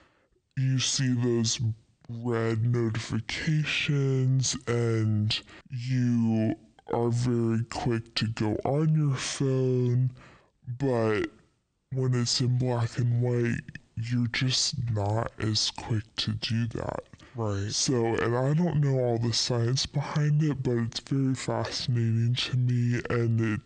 you see those red notifications and you are very quick to go on your phone. But when it's in black and white, you're just not as quick to do that. Right. So, and I don't know all the science behind it, but it's very fascinating to me. And it,